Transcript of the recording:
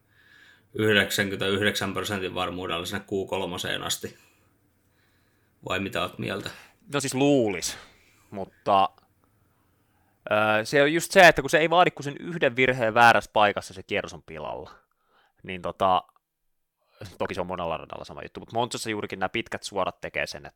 99 prosentin varmuudella sinne kuu asti. Vai mitä olet mieltä? No siis luulis, mutta se on just se, että kun se ei vaadi kuin sen yhden virheen väärässä paikassa se kierros on pilalla, niin tota, toki se on monella radalla sama juttu, mutta Monsassa juurikin nämä pitkät suorat tekee sen,